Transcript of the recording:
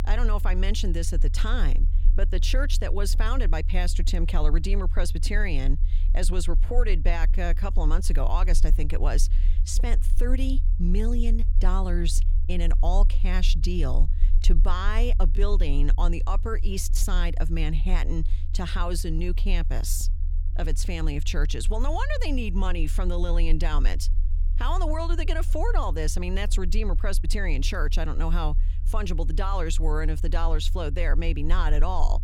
I don't know if I mentioned this at the time, but the church that was founded by Pastor Tim Keller, Redeemer Presbyterian, as was reported back a couple of months ago, August, I think it was, spent $30 million in an all cash deal to buy a building on the Upper East Side of Manhattan to house a new campus of its family of churches. Well, no wonder they need money from the Lilly Endowment. How in the world are they gonna afford all this? I mean, that's Redeemer Presbyterian Church. I don't know how fungible the dollars were, and if the dollars flowed there, maybe not at all.